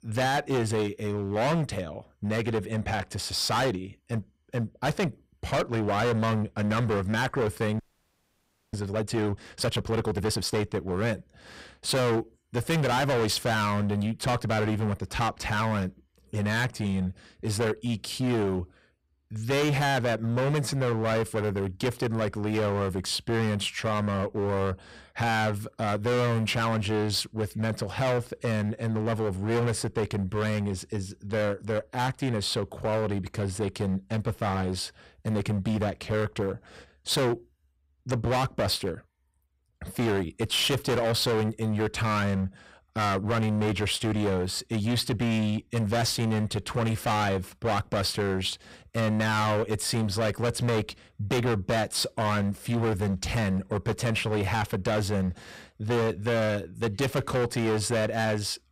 that is a a long tail negative impact to society and and i think Partly why, among a number of macro things, has led to such a political divisive state that we're in. So the thing that I've always found, and you talked about it even with the top talent in acting, is their EQ. They have at moments in their life, whether they're gifted like Leo or have experienced trauma or have uh, their own challenges with mental health, and and the level of realness that they can bring is is their their acting is so quality because they can empathize. And they can be that character. So, the blockbuster theory, it's shifted also in, in your time uh, running major studios. It used to be investing into 25 blockbusters, and now it seems like let's make bigger bets on fewer than 10 or potentially half a dozen. The the The difficulty is that, as